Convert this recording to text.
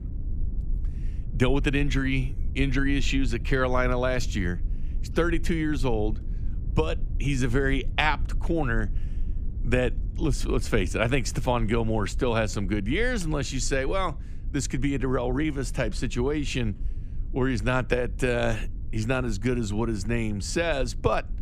Dealt with an injury injury issues at Carolina last year. He's thirty two years old, but he's a very apt corner. That let's let's face it. I think Stephon Gilmore still has some good years, unless you say, well, this could be a Darrell rivas type situation, where he's not that uh, he's not as good as what his name says. But